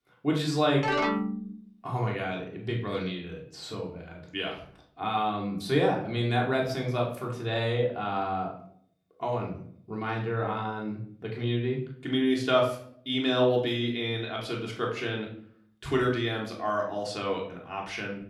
Which is like, oh my god, Big Brother needed it so bad. Yeah. Um. So yeah. I mean, that wraps things up for today. Uh, Owen, oh, reminder on the community. Community stuff. Email will be in episode description. Twitter DMs are also an option.